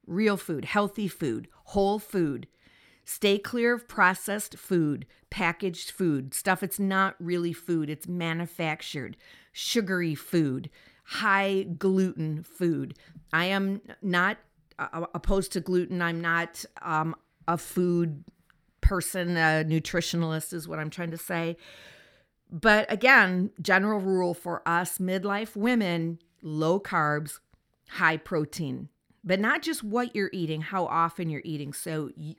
real food, healthy food, whole food. Stay clear of processed food, packaged food, stuff. It's not really food; it's manufactured, sugary food, high gluten food. I am not uh, opposed to gluten. I'm not um, a food. Person, a nutritionalist is what I'm trying to say. But again, general rule for us midlife women low carbs, high protein, but not just what you're eating, how often you're eating. So